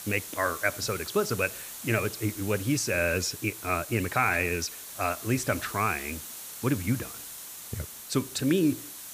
make our episode explicit. But you know, it's it, what he says, uh, Ian Mackay is uh, at least I'm trying. What have you done? Yeah. So to me,